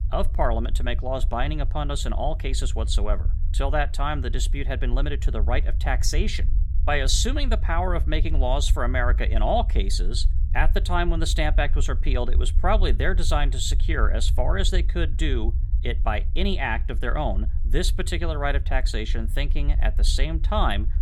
of Parliament to make laws binding upon us in all cases whatsoever. Till that time, the dispute had been limited to the right of taxation. By assuming the power of making laws for America in all cases, at the time when the Stamp Act was repealed, it was probably their design to secure as far as they could do. It by any act of their own, this particular right of taxation, thinking at the same time